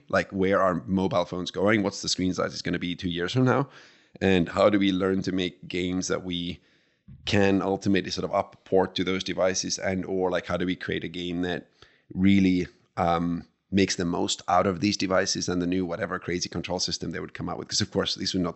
like where are mobile phones going? What's the screen size is going to be two years from now? And how do we learn to make games that we can ultimately sort of upport to those devices? And, or, like, how do we create a game that really, um, makes the most out of these devices and the new whatever crazy control system they would come out with because of course these were not